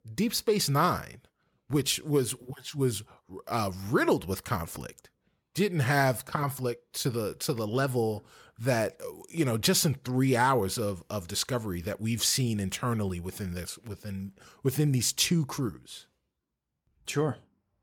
Deep Space Nine, which was which was uh, riddled with conflict, didn't have conflict to the to the level that, you know, just in three hours of, of discovery that we've seen internally within this within within these two crews. Sure.